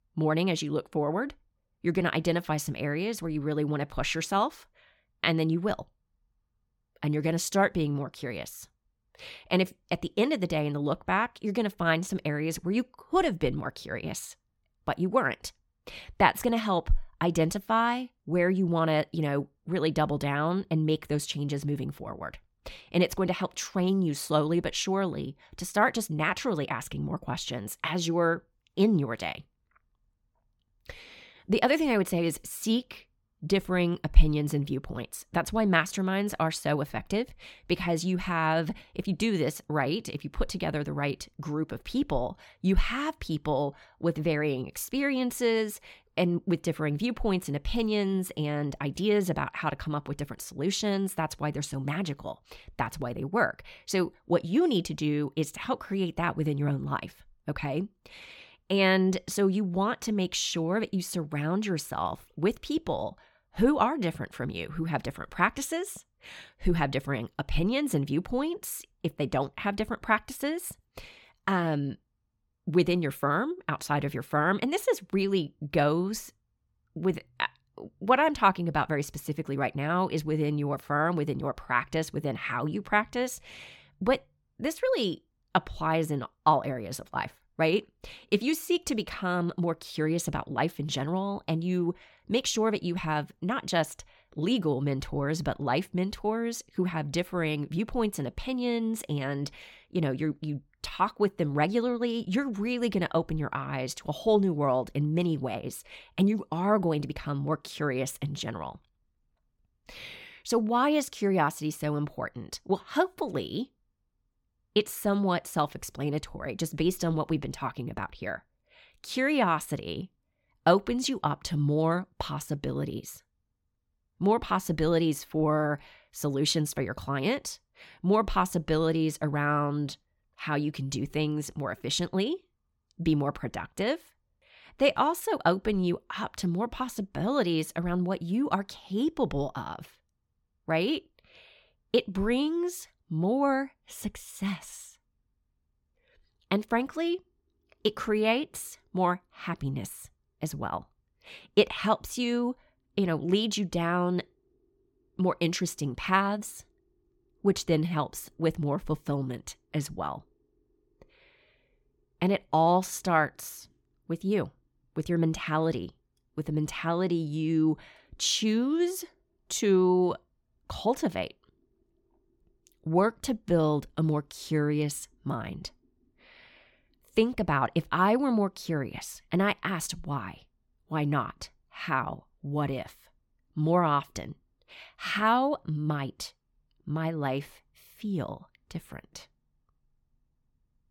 morning as you look forward, you're going to identify some areas where you really want to push yourself, and then you will. And you're going to start being more curious. And if at the end of the day, in the look back, you're going to find some areas where you could have been more curious, but you weren't, that's going to help identify where you want to, you know, really double down and make those changes moving forward. And it's going to help train you slowly but surely to start just naturally asking more questions as you're in your day. The other thing I would say is seek. Differing opinions and viewpoints. That's why masterminds are so effective because you have, if you do this right, if you put together the right group of people, you have people with varying experiences and with differing viewpoints and opinions and ideas about how to come up with different solutions. That's why they're so magical. That's why they work. So, what you need to do is to help create that within your own life. Okay. And so, you want to make sure that you surround yourself with people who are different from you who have different practices who have differing opinions and viewpoints if they don't have different practices um, within your firm outside of your firm and this is really goes with what i'm talking about very specifically right now is within your firm within your practice within how you practice but this really applies in all areas of life Right? If you seek to become more curious about life in general and you make sure that you have not just legal mentors but life mentors who have differing viewpoints and opinions, and you know, you you talk with them regularly, you're really going to open your eyes to a whole new world in many ways, and you are going to become more curious in general. So why is curiosity so important? Well, hopefully, it's somewhat self explanatory, just based on what we've been talking about here. Curiosity opens you up to more possibilities more possibilities for solutions for your client, more possibilities around how you can do things more efficiently, be more productive. They also open you up to more possibilities around what you are capable of, right? It brings more success. And frankly, it creates more happiness as well. It helps you, you know, lead you down more interesting paths, which then helps with more fulfillment as well. And it all starts with you, with your mentality, with the mentality you choose to cultivate work to build a more curious mind think about if i were more curious and i asked why why not how what if more often how might my life feel different